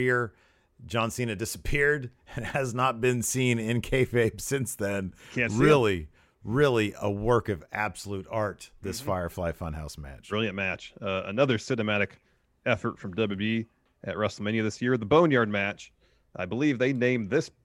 John Cena disappeared and has not been seen in KFABE since then. Can't see really, it. really a work of absolute art, this mm-hmm. Firefly Funhouse match. Brilliant match. Uh, another cinematic effort from WB at WrestleMania this year, the Boneyard match. I believe they named this